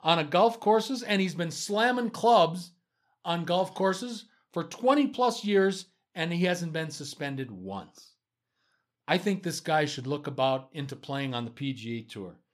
on a golf courses and he's been slamming clubs on golf courses for 20 plus years and he hasn't been suspended once. i think this guy should look about into playing on the pga tour.